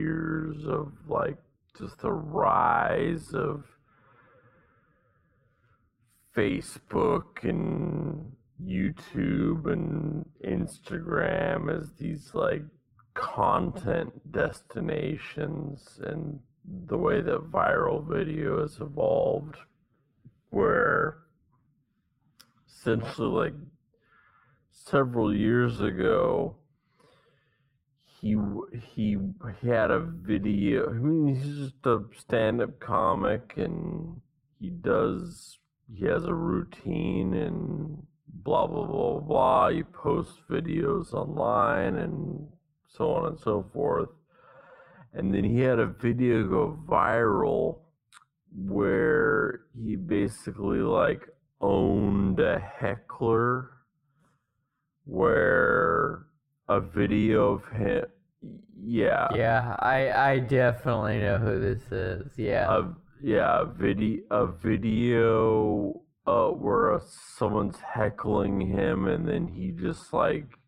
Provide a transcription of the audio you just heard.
of like just the rise of Facebook and YouTube and Instagram as these like content destinations and the way that viral video has evolved, where essentially like several years ago, he he he had a video. I mean, he's just a stand-up comic and he does, he has a routine and blah, blah, blah, blah. You post videos online and so on and so forth. And then he had a video go viral where he basically like owned a heckler where a video of him. Yeah. Yeah. I, I definitely know who this is. Yeah. A, yeah. A video, a video uh, where a, someone's heckling him and then he just like